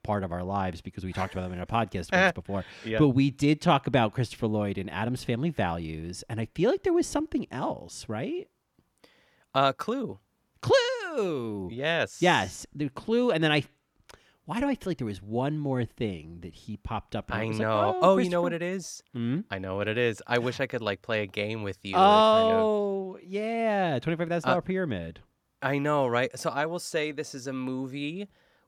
part of our lives because we talked about them in a podcast before. Yep. But we did talk about Christopher Lloyd and Adam's Family Values, and I feel like there was something else, right? Uh, Clue, Clue, yes, yes. The Clue, and then I. Why do I feel like there was one more thing that he popped up? And I was know. Like, oh, oh you know what it is? Hmm? I know what it is. I wish I could like play a game with you. Oh kind of... yeah, twenty five thousand uh, dollar pyramid. I know, right? So I will say this is a movie